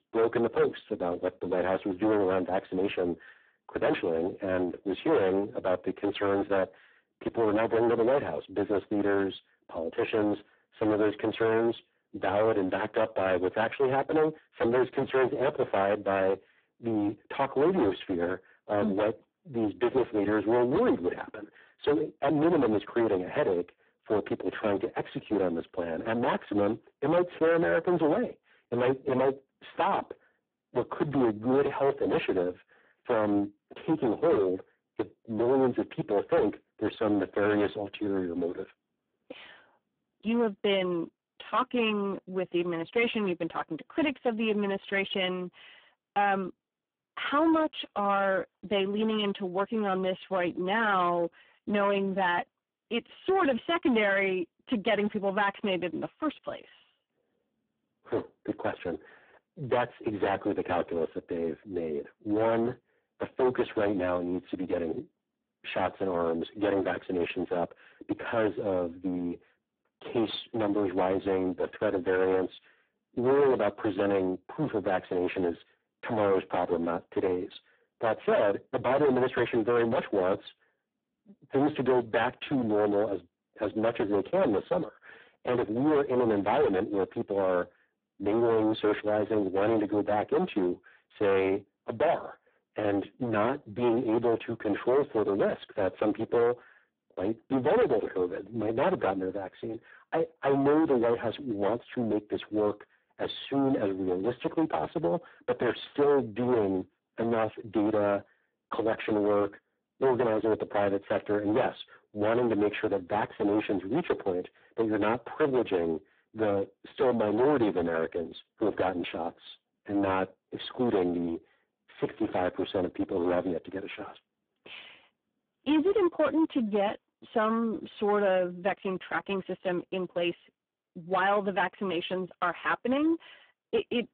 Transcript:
broke in the post about what the white house was doing around vaccination credentialing and was hearing about the concerns that people were now bringing to the white house, business leaders, politicians, some of those concerns valid and backed up by what's actually happening, some of those concerns amplified by the talk radio sphere of mm. what these business leaders were worried would happen. so it, at minimum is creating a headache for people trying to execute on this plan at maximum it might scare americans away it might, it might stop what could be a good health initiative from taking hold if millions of people think there's some nefarious ulterior motive you have been talking with the administration you've been talking to critics of the administration um, how much are they leaning into working on this right now knowing that it's sort of secondary to getting people vaccinated in the first place. Huh, good question. That's exactly the calculus that they've made. One, the focus right now needs to be getting shots in arms, getting vaccinations up because of the case numbers rising, the threat of variants, worrying about presenting proof of vaccination is tomorrow's problem, not today's. That said, the Biden administration very much wants Things to go back to normal as, as much as they can this summer. And if we are in an environment where people are mingling, socializing, wanting to go back into, say, a bar and not being able to control for the risk that some people might be vulnerable to COVID, might not have gotten their vaccine, I, I know the White House wants to make this work as soon as realistically possible, but they're still doing enough data collection work. Organizing with the private sector, and yes, wanting to make sure that vaccinations reach a point that you're not privileging the still minority of Americans who have gotten shots and not excluding the 65% of people who have yet to get a shot. Is it important to get some sort of vaccine tracking system in place while the vaccinations are happening? It,